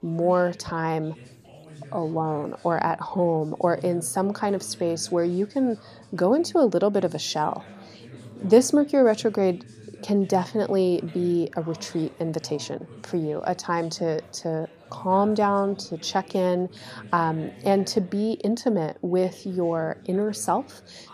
more time alone or at home or in some kind of space where you can go into a little bit of a shell. This Mercury retrograde can definitely be a retreat invitation for you, a time to to calm down to check in um, and to be intimate with your inner self